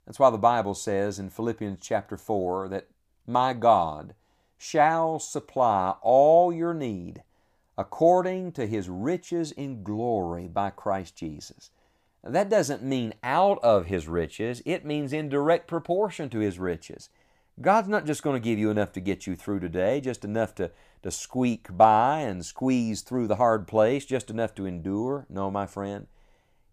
That's why the Bible says in Philippians chapter 4 that my God shall supply all your need according to his riches in glory by Christ Jesus. Now, that doesn't mean out of his riches, it means in direct proportion to his riches. God's not just going to give you enough to get you through today, just enough to, to squeak by and squeeze through the hard place, just enough to endure. No, my friend.